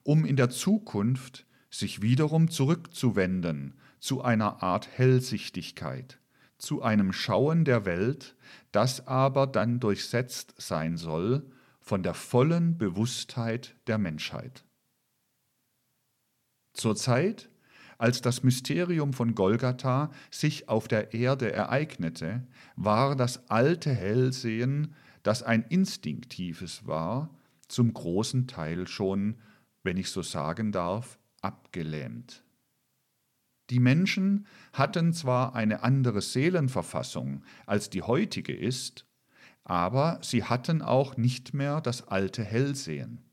um in der Zukunft sich wiederum zurückzuwenden, zu einer Art Hellsichtigkeit, zu einem Schauen der Welt, das aber dann durchsetzt sein soll, von der vollen Bewusstheit der Menschheit. Zurzeit als das Mysterium von Golgatha sich auf der Erde ereignete, war das alte Hellsehen, das ein instinktives war, zum großen Teil schon, wenn ich so sagen darf, abgelähmt. Die Menschen hatten zwar eine andere Seelenverfassung als die heutige ist, aber sie hatten auch nicht mehr das alte Hellsehen.